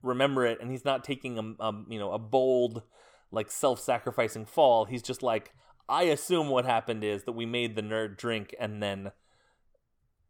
remember it and he's not taking a, a you know a bold like self-sacrificing fall he's just like i assume what happened is that we made the nerd drink and then